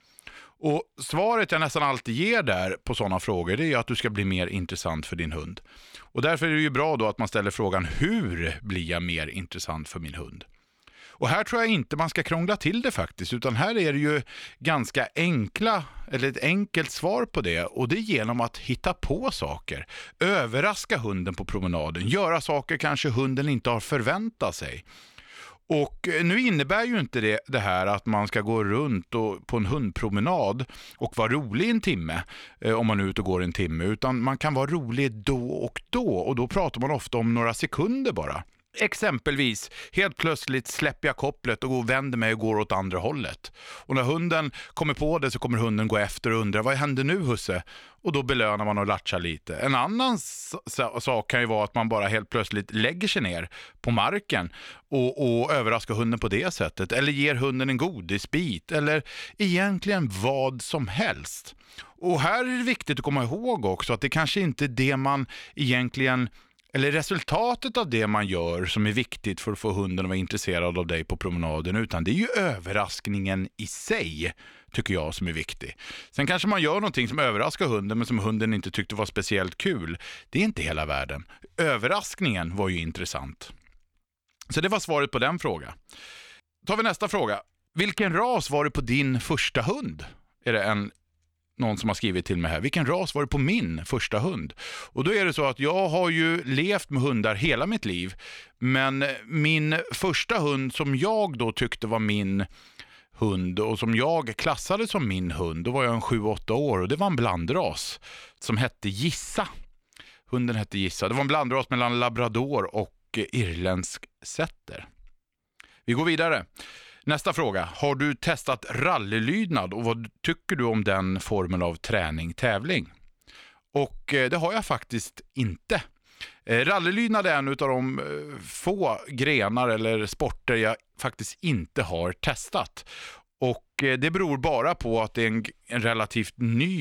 Och Svaret jag nästan alltid ger där på sådana frågor det är att du ska bli mer intressant för din hund. Och Därför är det ju bra då att man ställer frågan hur blir jag mer intressant för min hund? Och Här tror jag inte man ska krångla till det. faktiskt utan Här är det ju ganska enkla eller ett enkelt svar på det. Och Det är genom att hitta på saker. Överraska hunden på promenaden. Göra saker kanske hunden inte har förväntat sig. Och Nu innebär ju inte det, det här att man ska gå runt och, på en hundpromenad och vara rolig i en timme. Om man är ute och går en timme. Utan man kan vara rolig då och då. Och då pratar man ofta om några sekunder bara. Exempelvis, helt plötsligt släpper jag kopplet och, går och vänder mig och går åt andra hållet. Och När hunden kommer på det så kommer hunden gå efter och undra vad händer nu husse? Och Då belönar man och latchar lite. En annan sak kan ju vara att man bara helt plötsligt lägger sig ner på marken och, och överraskar hunden på det sättet. Eller ger hunden en godisbit. Eller egentligen vad som helst. Och Här är det viktigt att komma ihåg också att det kanske inte är det man egentligen eller resultatet av det man gör som är viktigt för att få hunden att vara intresserad av dig på promenaden. Utan det är ju överraskningen i sig tycker jag som är viktig. Sen kanske man gör något som överraskar hunden men som hunden inte tyckte var speciellt kul. Det är inte hela världen. Överraskningen var ju intressant. Så Det var svaret på den frågan. Då tar vi nästa fråga. Vilken ras var det på din första hund? Är det en... Någon som har skrivit till mig här. Vilken ras var det på min första hund? Och Då är det så att jag har ju levt med hundar hela mitt liv. Men min första hund som jag då tyckte var min hund och som jag klassade som min hund. Då var jag en 7-8 år och det var en blandras som hette Gissa. Hunden hette Gissa. Det var en blandras mellan labrador och irländsk setter. Vi går vidare. Nästa fråga. Har du testat rallylydnad och vad tycker du om den formen av träning tävling? och Det har jag faktiskt inte. Rallylydnad är en av de få grenar eller sporter jag faktiskt inte har testat. Och Det beror bara på att det är en relativt ny